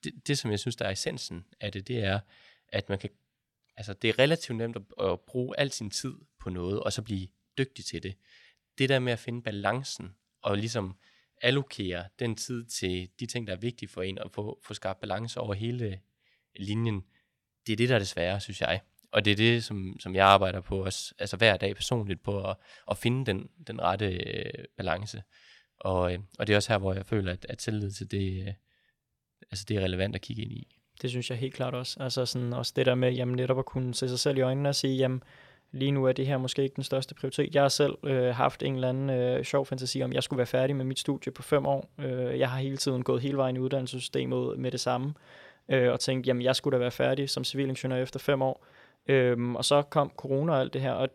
det som jeg synes der er essensen af det det er at man kan altså, det er relativt nemt at, at bruge al sin tid på noget og så blive dygtig til det det der med at finde balancen, og ligesom alokere den tid til de ting der er vigtige for en og få få skabt balance over hele linjen det er det der er det svære synes jeg og det er det, som, som jeg arbejder på også, altså hver dag personligt, på at, at finde den, den rette øh, balance. Og, øh, og det er også her, hvor jeg føler, at, at tillid til det, øh, altså det er relevant at kigge ind i. Det synes jeg helt klart også. Altså sådan, også det der med jamen, netop at kunne se sig selv i øjnene og sige, jamen lige nu er det her måske ikke den største prioritet. Jeg har selv øh, haft en eller anden øh, sjov fantasi om, at jeg skulle være færdig med mit studie på fem år. Øh, jeg har hele tiden gået hele vejen i uddannelsessystemet med det samme. Øh, og tænkt, jamen jeg skulle da være færdig som civilingeniør efter fem år. Øhm, og så kom corona og alt det her, og